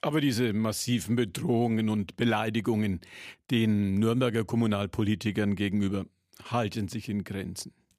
Aber diese massiven Bedrohungen und Beleidigungen den Nürnberger Kommunalpolitikern gegenüber halten sich in Grenzen.